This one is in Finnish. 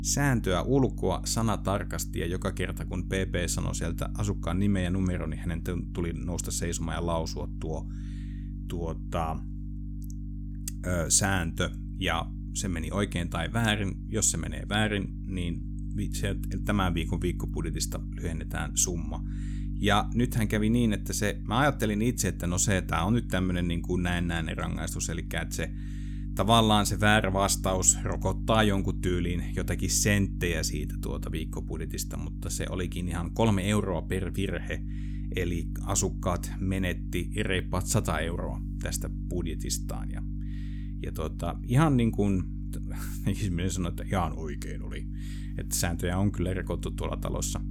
sääntöä ulkoa, sana tarkasti ja joka kerta kun PP sanoi sieltä asukkaan nimeä ja numero, niin hänen tuli nousta seisomaan ja lausua tuo tuota, ö, sääntö ja se meni oikein tai väärin, jos se menee väärin, niin se, tämän viikon viikkopuditista lyhennetään summa ja nythän kävi niin, että se, mä ajattelin itse, että no se, tämä on nyt tämmöinen niin näen, näennäinen rangaistus, eli että se tavallaan se väärä vastaus rokottaa jonkun tyyliin jotakin senttejä siitä tuota budjetista mutta se olikin ihan kolme euroa per virhe, eli asukkaat menetti reippaat sata euroa tästä budjetistaan. Ja, ja tota, ihan niin kuin, minä sanoi, että ihan oikein oli, että sääntöjä on kyllä rekottu tuolla talossa